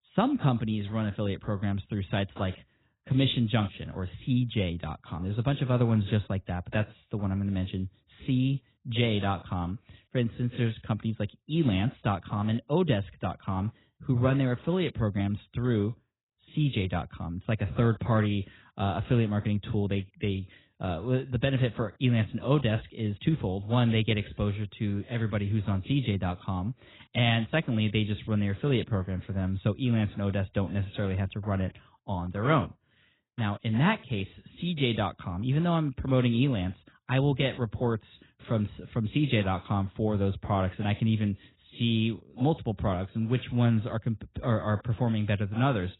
Some companies run affiliate programs through sites like Commission Junction or CJ.com. There's a bunch of other ones just like that, but that's the one I'm going to mention CJ.com. For instance, there's companies like Elance.com and Odesk.com who run their affiliate programs through cj.com it's like a third party uh, affiliate marketing tool they, they uh, the benefit for elance and odesk is twofold one they get exposure to everybody who's on cj.com and secondly they just run their affiliate program for them so elance and odesk don't necessarily have to run it on their own now in that case, CJ.com, even though I'm promoting Elance, I will get reports from, from CJ.com for those products. And I can even see multiple products and which ones are comp- are, are performing better than others.